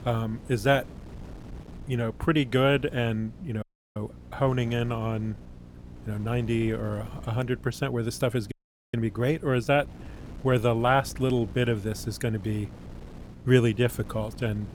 um, is that, you know, pretty good and, you know, honing in on, you know, 90 or 100% where this stuff is going to be great? Or is that, where the last little bit of this is going to be really difficult and